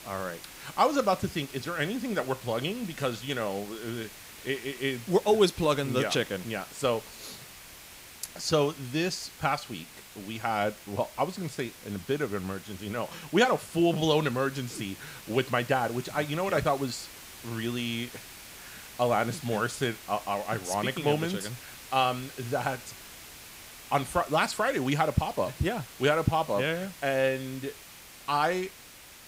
All right. I was about to think, is there anything that we're plugging? Because, you know, it, it, it, we're always it, plugging the yeah, chicken. Yeah. So, so this past week, we had, well, I was going to say in a bit of an emergency. No, we had a full blown emergency with my dad, which I, you know what yeah. I thought was really Alanis Morrison, uh, our ironic Speaking moment. Of the um, that on fr- last Friday, we had a pop up. Yeah, we had a pop up, yeah, yeah, and I,